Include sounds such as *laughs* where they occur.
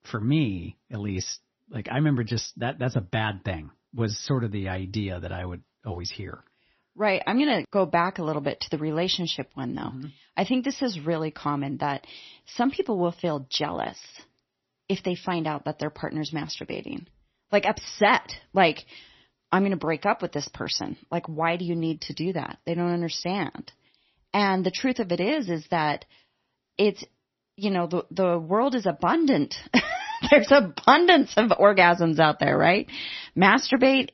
for me, at least. Like I remember, just that that's a bad thing was sort of the idea that I would always hear. Right, I'm going to go back a little bit to the relationship one though. Mm-hmm. I think this is really common that some people will feel jealous if they find out that their partner's masturbating. Like upset, like I'm going to break up with this person. Like why do you need to do that? They don't understand. And the truth of it is is that it's, you know, the the world is abundant. *laughs* there's abundance of orgasms out there right masturbate